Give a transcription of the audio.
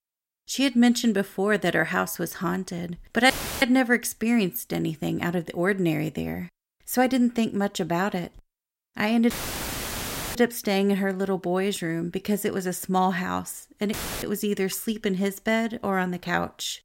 She had mentioned before that her house was haunted, but I'd never experienced anything out of the ordinary there, so I didn't think much about it. I ended up staying in her little boy's room because it was a small house and it was either sleep in his bed or on the couch.